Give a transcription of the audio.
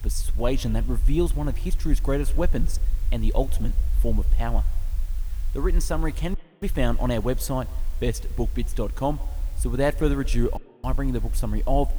persuasion that reveals one of history's greatest weapons and the ultimate form of power. The written summary can be found on our website, bestbookbits.com. So, without further ado, I bring you the book summary of